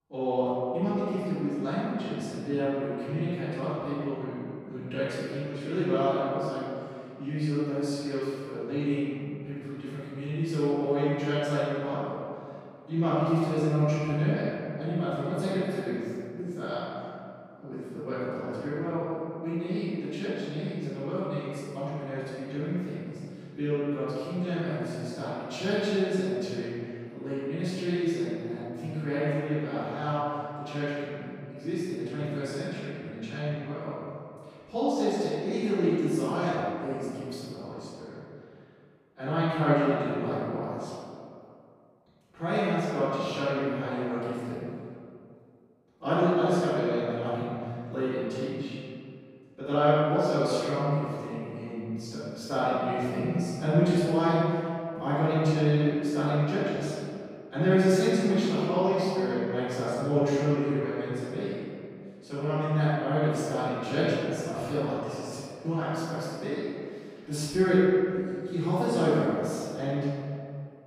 or... You might be gifted with languages and be able to communicate to other people who, who don't speak English really well and also use your, those skills for leading people from different communities or, or even translating the Bible. You might be gifted as an entrepreneur and you might think, what's that got to do with? with uh, with the work of the Holy Spirit? Well, we need, the church needs, and the world needs entrepreneurs to be doing things, build God's kingdom, and to start new churches and to lead ministries and, and think creatively about how the church can exist in the 21st century in a changing world. Paul says to eagerly desire these gifts of the Holy Spirit. And I encourage you to do likewise. Pray and ask God to show you how you are gifted. I, did, I discovered early on that I can lead and teach but that I have also a strong gifting in st- starting new things and which is why I got into starting churches and there is a sense in which the Holy Spirit makes us more truly who we're meant to be so when I'm in that mode of starting churches I feel like this is who I am supposed to be the spirit he, he hovers over us and